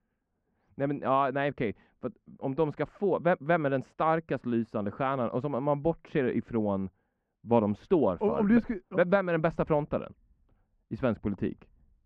Nej men, ja, nej okej. Okay. För om de ska få, vem, vem är den starkast lysande stjärnan? Alltså, och oh, oh, sku- oh. alltså, ja, ja, ja, ja. om man bortser ifrån vad de står för? Vem är den bästa frontaren? I svensk politik?